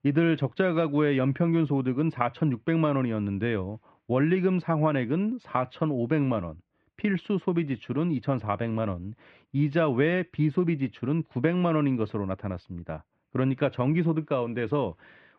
이들 적자 가구의 연평균 소득은 4,600만 원이었는데요. 원리금 상환액은 4,500만 원, 필수 소비 지출은 2,400만 원, 이자 외 비소비 지출은 900만 원인 것으로 나타났습니다. 그러니까 정기소득 가운데서